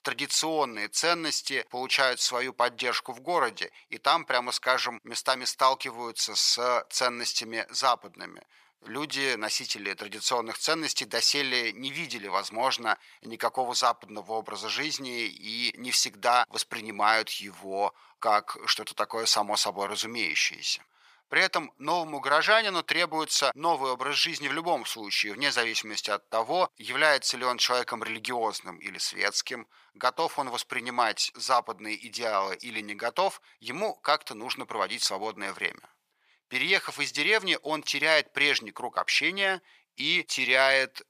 традиционные ценности получают свою поддержку в городе, и там, прямо скажем, местами сталкиваются с ценностями западными. Люди, носители традиционных ценностей, доселе не видели, возможно, никакого западного образа жизни и не всегда воспринимают его как что-то такое само собой разумеющееся. При этом новому горожанину требуется новый образ жизни в любом случае, вне зависимости от того, является ли он человеком религиозным или светским, готов он воспринимать западные идеалы или не готов, ему как-то нужно проводить свободное время. Переехав из деревни, он теряет прежний круг общения и теряет